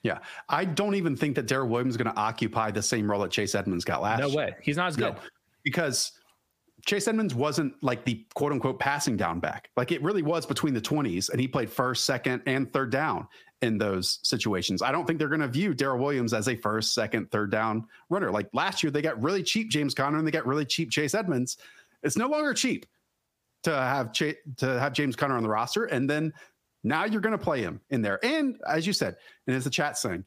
Yeah, I don't even think that Daryl Williams is going to occupy the same role that Chase Edmonds got last. No year. way, he's not as no. good because Chase Edmonds wasn't like the quote unquote passing down back. Like it really was between the twenties, and he played first, second, and third down in those situations. I don't think they're going to view Daryl Williams as a first, second, third down runner. Like last year, they got really cheap James Conner and they got really cheap Chase Edmonds. It's no longer cheap to have Ch- to have James Conner on the roster, and then. Now you're going to play him in there. And as you said, and as the chat saying,